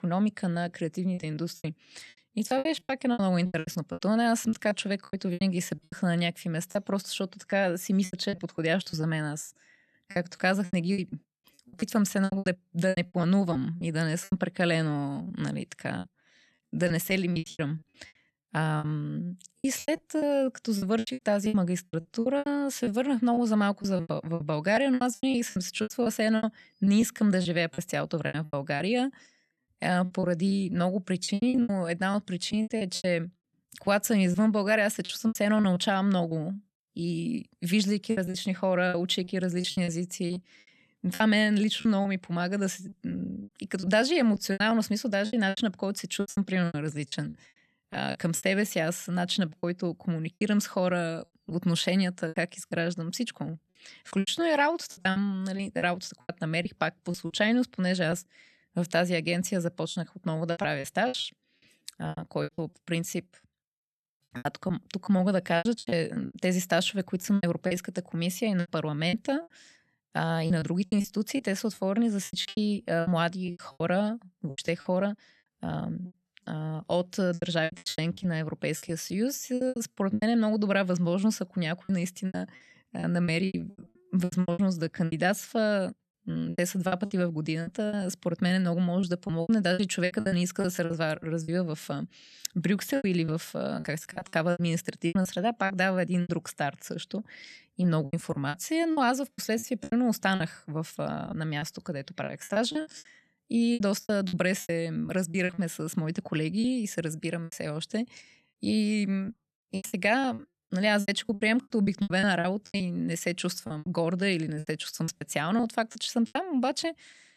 на креативните индустрии. И това беше пак едно много интересно пътуване. Аз съм така човек, който винаги се пъхна на някакви места, просто защото така си мисля, че е подходящо за мен. Аз, както казах, не ги... опитвам се много да, да не планувам и да не съм прекалено... Нали, така. Да не се лимитирам. А, и след като завърших тази магистратура, се върнах много за малко за в България, но аз винаги съм се чувствала все едно. Не искам да живея през цялото време в България, а, поради много причини, но една от причините е, че когато съм извън България, аз се чувствам все едно, научавам много и виждайки различни хора, учейки различни езици. Това мен лично много ми помага да се. И като даже емоционално смисъл, даже и начинът по който се чувствам, примерно, различен. А, към себе си аз, начинът по който комуникирам с хора, отношенията, как изграждам всичко. Включно и работата там, нали, работата, която намерих пак по случайност, понеже аз в тази агенция започнах отново да правя стаж, а, който в принцип. А, тук, тук мога да кажа, че тези стажове, които са на Европейската комисия и на парламента, а и на другите институции те са отворени за всички млади хора, въобще хора от държавите, членки на Европейския съюз, според мен, е много добра възможност, ако някой наистина намери възможност да кандидатства. Те са два пъти в годината. Според мен много може да помогне. Даже и човека да не иска да се развива в Брюксел или в такава административна среда, пак дава един друг старт също и много информация. Но аз в последствие примерно останах в, на място, където правя стажа и доста добре се разбирахме с моите колеги и се разбираме все още. И, и сега. Нали, аз вече го прием като обикновена работа и не се чувствам горда или не се чувствам специална от факта, че съм там. Обаче,